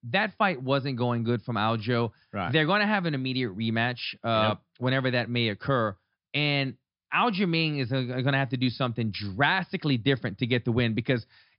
that fight wasn't going good from Aljo. Right. They're going to have an immediate rematch, uh, yep. whenever that may occur. And Aljamain is going to have to do something drastically different to get the win, because